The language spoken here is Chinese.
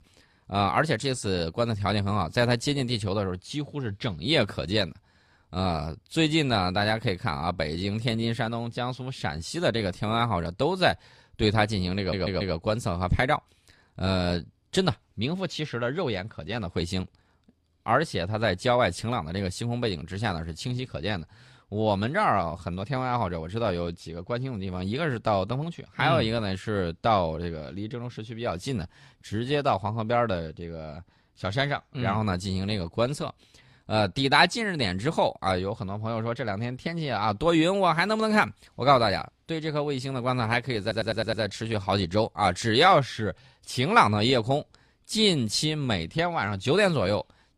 ，啊、呃，而且这次观测条件很好，在它接近地球的时候，几乎是整夜可见的。啊、呃，最近呢，大家可以看啊，北京、天津、山东、江苏、陕西的这个天文爱好者都在对它进行这个观测和拍照，呃，真的名副其实的肉眼可见的彗星。而且它在郊外晴朗的这个星空背景之下呢，是清晰可见的。我们这儿啊，很多天文爱好者，我知道有几个观星的地方，一个是到登封去，还有一个呢、嗯、是到这个离郑州市区比较近的，直接到黄河边的这个小山上，然后呢进行这个观测、嗯。呃，抵达近日点之后啊、呃，有很多朋友说这两天天气啊多云，我还能不能看？我告诉大家，对这颗卫星的观测还可以再持续好几周啊，只要是晴朗的夜空，近期每天晚上九点左右。